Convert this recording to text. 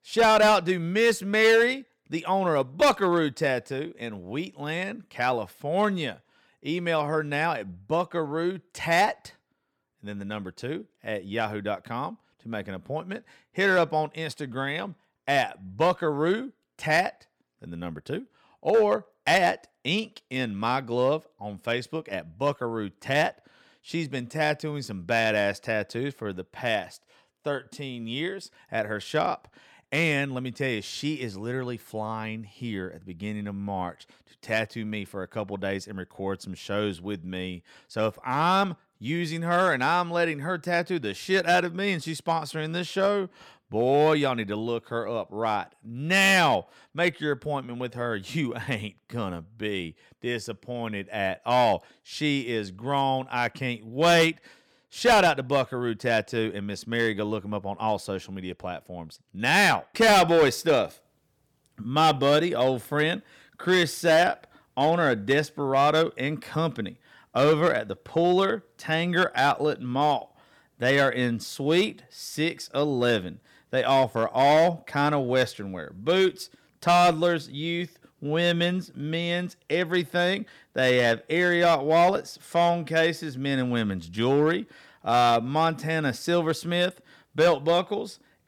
Shout out to Miss Mary, the owner of Buckaroo Tattoo in Wheatland, California. Email her now at buckaroo tat and then the number two at yahoo.com to make an appointment. Hit her up on Instagram at buckaroo tat and the number two or at ink in my glove on Facebook at buckaroo tat. She's been tattooing some badass tattoos for the past 13 years at her shop, and let me tell you, she is literally flying here at the beginning of March. Tattoo me for a couple days and record some shows with me. So if I'm using her and I'm letting her tattoo the shit out of me and she's sponsoring this show, boy, y'all need to look her up right now. Make your appointment with her. You ain't going to be disappointed at all. She is grown. I can't wait. Shout out to Buckaroo Tattoo and Miss Mary. Go look them up on all social media platforms now. Cowboy stuff. My buddy, old friend. Chris Sapp, owner of Desperado and Company, over at the Puller Tanger Outlet Mall. They are in Suite Six Eleven. They offer all kind of Western wear: boots, toddlers, youth, women's, men's, everything. They have Ariat wallets, phone cases, men and women's jewelry, uh, Montana silversmith belt buckles,